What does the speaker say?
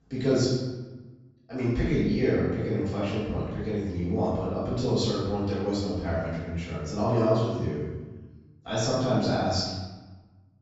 because I mean pick a year, pick an inflection point, pick anything you want, but up until a certain point, there was no parametric insurance, and I'll be honest with you, I sometimes ask.